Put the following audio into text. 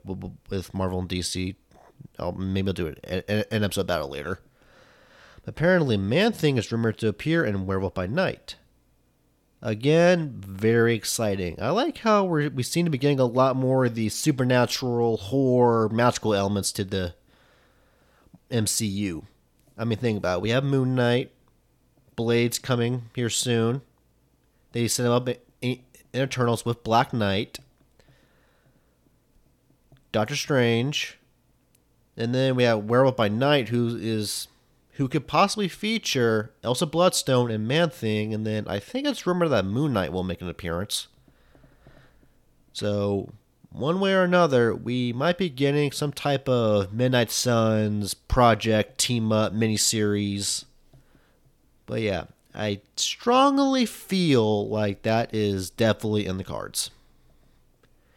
with Marvel and DC. I'll, maybe I'll do an, an episode about it later. Apparently, Man Thing is rumored to appear in Werewolf by Night. Again, very exciting. I like how we're, we seem to be getting a lot more of the supernatural, horror, magical elements to the MCU. I mean, think about it. we have Moon Knight, Blades coming here soon. They set them up in Eternals with Black Knight. Doctor Strange and then we have Werewolf by Night who is who could possibly feature Elsa Bloodstone and Man-Thing and then I think it's rumored that Moon Knight will make an appearance so one way or another we might be getting some type of Midnight Suns project team up mini series but yeah I strongly feel like that is definitely in the cards